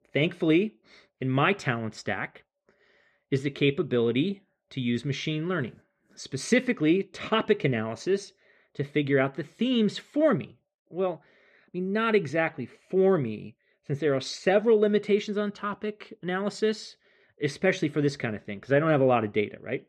Thankfully, in my talent stack is the capability to use machine learning, specifically topic analysis, to figure out the themes for me. Well, I mean, not exactly for me, since there are several limitations on topic analysis, especially for this kind of thing, because I don't have a lot of data, right?